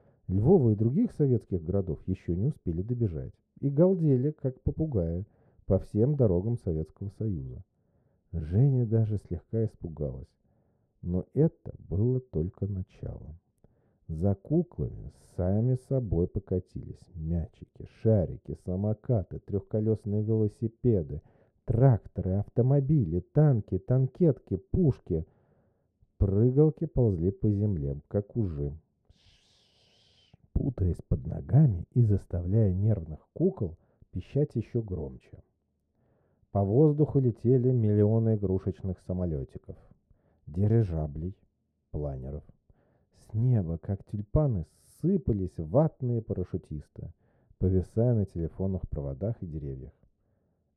Львова и других советских городов еще не успели добежать. И галдели, как попугая, по всем дорогам Советского Союза. Женя даже слегка испугалась. Но это было только начало. За куклами сами собой покатились мячики, шарики, самокаты, трехколесные велосипеды, Тракторы, автомобили, танки, танкетки, пушки. Прыгалки ползли по земле, как ужи. Путаясь под ногами и заставляя нервных кукол пищать еще громче. По воздуху летели миллионы игрушечных самолетиков, дирижаблей, планеров. С неба, как тюльпаны, сыпались ватные парашютисты, повисая на телефонных проводах и деревьях.